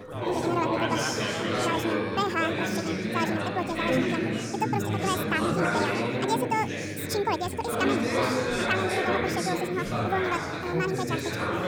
může generovat mikroplasty. Záleží na pH prostředí, záleží na teplotě, záleží na tlaku. Je to prostě takové stárnutí materiálu. A děje se to s čímkoliv, děje se to i s kamenem, když. Na kámen bude dlouho pršet, budou se z něho uvolňovat e, malinké částečky.